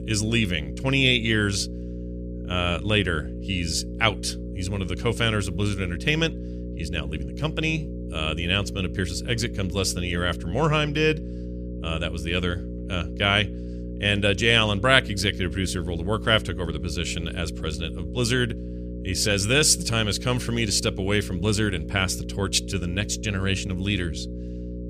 is leaving. 28 years uh, later, he's out. he's one of the co-founders of blizzard entertainment. he's now leaving the company. Uh, the announcement of pierce's exit comes less than a year after morheim did. Uh, that was the other uh, guy. and uh, jay allen brack, executive producer of world of warcraft, took over the position as president of blizzard. he says this, the time has come for me to step away from blizzard and pass the torch to the next generation of leaders.